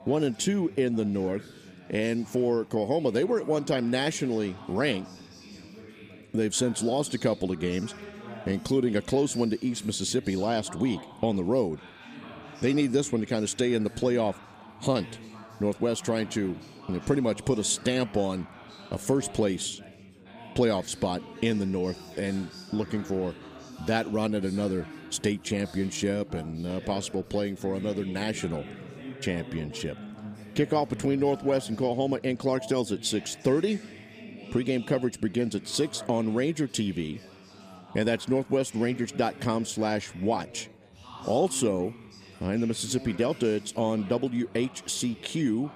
one and two in the North, and for Oklahoma, they were at one time nationally ranked. They've since lost a couple of games including a close one to east mississippi last week on the road they need this one to kind of stay in the playoff hunt northwest trying to you know, pretty much put a stamp on a first place playoff spot in the north and looking for that run at another state championship and uh, possible playing for another national championship kickoff between northwest and oklahoma and clarksdale's at 6.30 pregame coverage begins at 6 on ranger tv and that's northwestrangers.com slash watch also uh, in the mississippi delta it's on whcq